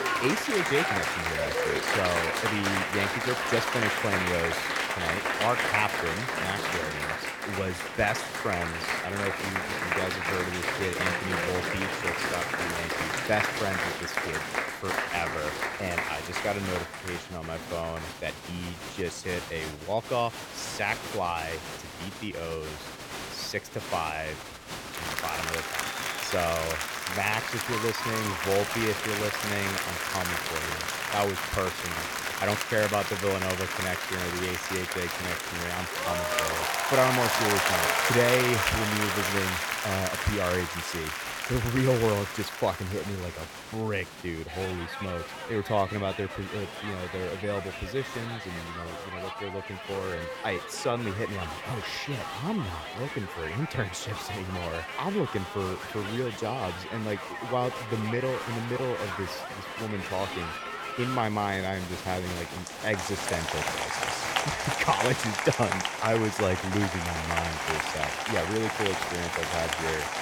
ACHA connection here, actually. So the Yankees are just finished playing the O's. Tonight, our captain, Max Williams, was best friends. I don't know if you if you guys have heard of this kid, Anthony Volpe, shortstop for the Yankees. Best friends with this kid forever. And I just got a notification on my phone that he just hit a walk-off sack fly to beat the O's six to five in the bottom of the tenth. So, Max, if you're listening, Volpe, if you're listening, I'm coming for you. That was personal. I don't care about the Villanova connection or the ACHA connection here. I'm coming for you. But on a more serious note, today when we were visiting uh, a PR agency, the real world just fucking hit me like a brick, dude. Holy smokes! They were talking about their, uh, you know, their available positions and you know, you know what they're looking for, and I, it suddenly hit me. I'm like, oh shit, I'm not looking for internships anymore. I'm looking for for real jobs. And like, while the middle in the middle of this this woman talking. In my mind, I am just having like an existential crisis. College is done. I was like losing my mind for a sec. Yeah, really cool experience I've had here.